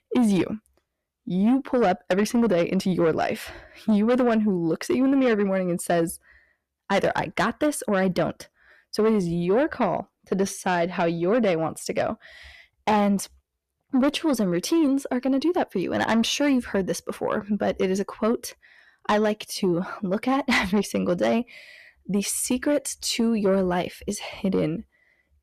is you. You pull up every single day into your life. You are the one who looks at you in the mirror every morning and says, either I got this or I don't. So it is your call to decide how your day wants to go. And rituals and routines are going to do that for you. And I'm sure you've heard this before, but it is a quote I like to look at every single day. The secret to your life is hidden